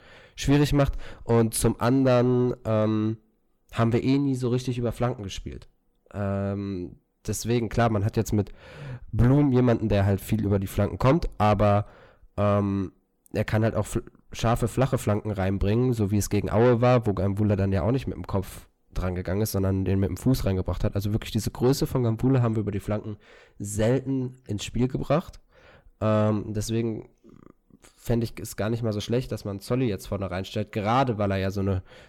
Schwierig macht und zum anderen ähm, haben wir eh nie so richtig über Flanken gespielt. Ähm, deswegen, klar, man hat jetzt mit Blumen jemanden, der halt viel über die Flanken kommt, aber ähm, er kann halt auch scharfe, flache Flanken reinbringen, so wie es gegen Aue war, wo Gambula dann ja auch nicht mit dem Kopf dran gegangen ist, sondern den mit dem Fuß reingebracht hat. Also wirklich diese Größe von Gambula haben wir über die Flanken selten ins Spiel gebracht. Ähm, deswegen. Fände ich es gar nicht mal so schlecht, dass man Zolli jetzt vorne reinstellt, gerade weil er ja so, eine,